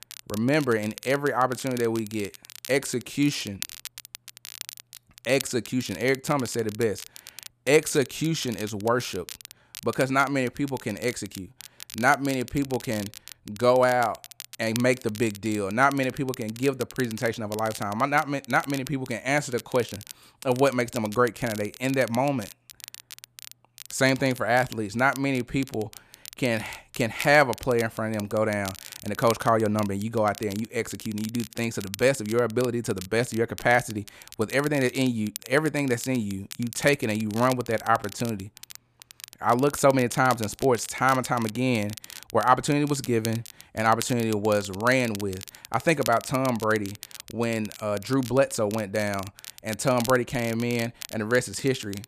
Remember, in every opportunity that we get, execution, execution, Eric Thomas said it best. Execution is worship because not many people can execute. Not many people can go out. And make the big deal. Not many people can give the presentation of a lifetime. Not, not many people can answer the question of what makes them a great candidate in that moment. Same thing for athletes. Not many people can can have a player in front of them go down, and the coach call your number, and you go out there and you execute, and you do things to the best of your ability, to the best of your capacity, with everything that's in you. Everything that's in you, you take it and you run with that opportunity i look so many times in sports time and time again where opportunity was given and opportunity was ran with i think about tom brady when uh, drew bledsoe went down and tom brady came in and the rest is history